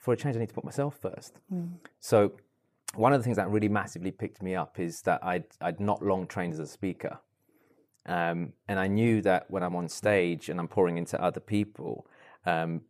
for a change, I need to put myself first. Mm. So one of the things that really massively picked me up is that I'd, I'd not long trained as a speaker um, and I knew that when I'm on stage and I'm pouring into other people, um,